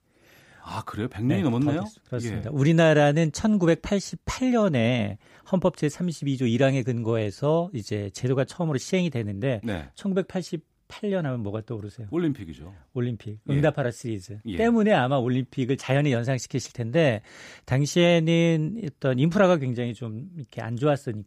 아, 그래요? 100년 이 넘었네요. 그렇습니다. 예. 우리나라는 1988년에 헌법 제32조 1항에 근거해서 이제 제도가 처음으로 시행이 되는데 네. 1980 8년하면 뭐가 또 오르세요? 올림픽이죠. 올림픽, 응답하라 예. 시리즈 예. 때문에 아마 올림픽을 자연히 연상시키실 텐데 당시에는 어떤 인프라가 굉장히 좀 이렇게 안